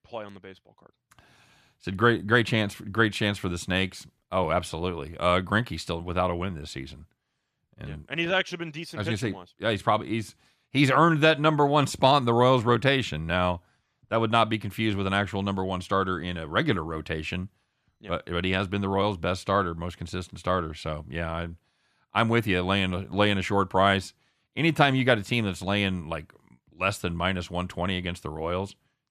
play on the baseball card. Said great great chance great chance for the Snakes. Oh, absolutely. Uh Grinky still without a win this season. And, yeah, and he's actually been decent once. Yeah, he's probably he's he's earned that number one spot in the Royals rotation now. That would not be confused with an actual number one starter in a regular rotation. But yeah. but he has been the Royals' best starter, most consistent starter. So yeah, I I'm, I'm with you laying laying a short price. Anytime you got a team that's laying like less than minus one twenty against the Royals,